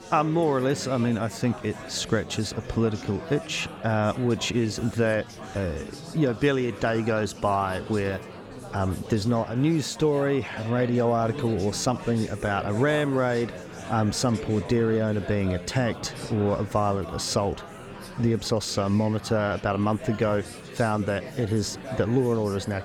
Uh, more or less. I mean, I think it scratches a political itch, uh, which is that uh, you know, barely a day goes by where um, there's not a news story, a radio article, or something about a ram raid, um, some poor dairy owner being attacked, or a violent assault. The Ipsos uh, Monitor, about a month ago, found that, it has, that law and order is now